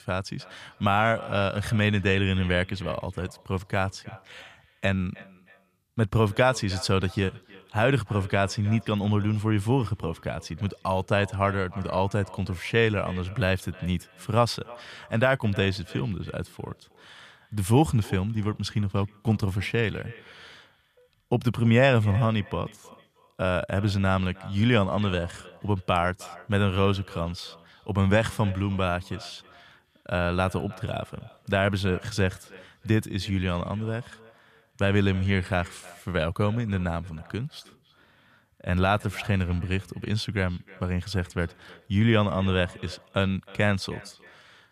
Maar uh, een gemene deler in hun werk is wel altijd provocatie. En met provocatie is het zo dat je huidige provocatie niet kan onderdoen voor je vorige provocatie. Het moet altijd harder, het moet altijd controversiëler, anders blijft het niet verrassen. En daar komt deze film dus uit voort. De volgende film, die wordt misschien nog wel controversiëler. Op de première van Honeypot uh, hebben ze namelijk Julian Anderweg op een paard met een rozenkrans... op een weg van bloemblaadjes uh, laten opdraven. Daar hebben ze gezegd, dit is Julian Anderweg... Wij willen hem hier graag verwelkomen in de naam van de kunst. En later verscheen er een bericht op Instagram waarin gezegd werd... Julian Anderweg is uncancelled.